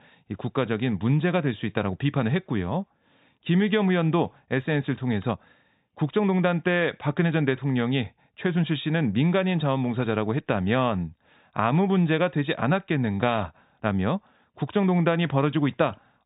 이 국가적인 문제가 될수 있다고 라 비판을 했고요. 김의겸 의원도 SNS를 통해서 국정동단 때 박근혜 전 대통령이 최순실 씨는 민간인 자원봉사자라고 했다면 아무 문제가 되지 않았겠는가라며 국정동단이 벌어지고 있다.